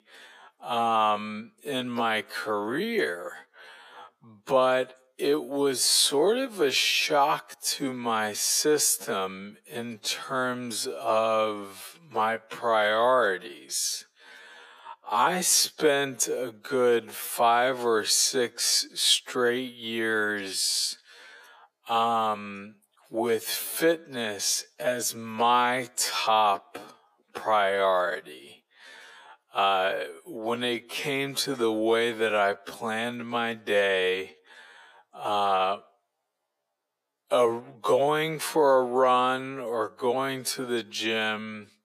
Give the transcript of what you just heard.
um, in my career. But it was sort of a shock to my system in terms of my priorities. I spent a good five or six straight years um, with fitness as my top priority. Uh, when it came to the way that I planned my day, uh, a, going for a run or going to the gym,